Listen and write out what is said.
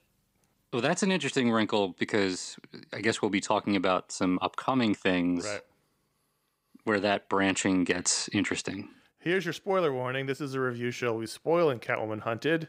Well, that's an interesting wrinkle because I guess we'll be talking about some upcoming things right. where that branching gets interesting. Here's your spoiler warning. This is a review show we spoil in Catwoman Hunted